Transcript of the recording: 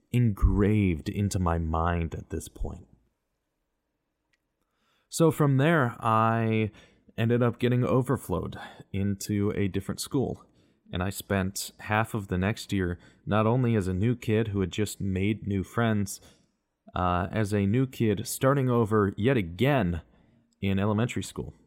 engraved into my mind at this point. So from there, I ended up getting overflowed into a different school. And I spent half of the next year not only as a new kid who had just made new friends, uh, as a new kid starting over yet again in elementary school.